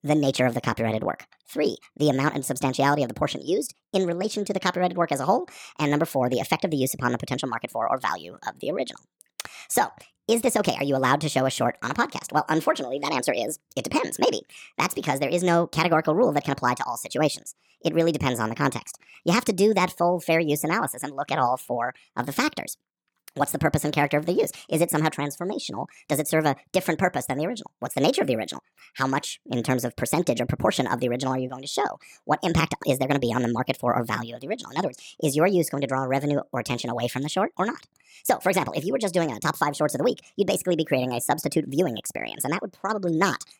the nature of the copyrighted work. Three, the amount and substantiality of the portion used in relation to the copyrighted work as a whole. And number four, the effect of the use upon the potential market for or value of the original. So, is this okay? Are you allowed to show a short on a podcast? Well, unfortunately, that answer is it depends. Maybe. That's because there is no categorical rule that can apply to all situations. It really depends on the context. You have to do that full fair use analysis and look at all four of the factors. What's the purpose and character of the use? Is it somehow transformational? Does it serve a different purpose than the original? What's the nature of the original? How much, in terms of percentage or proportion of the original, are you going to show? What impact is there going to be on the market for or value of the original? In other words, is your use going to draw revenue or attention away from the short or not? So, for example, if you were just doing a top five shorts of the week, you'd basically be creating a substitute viewing experience, and that would probably not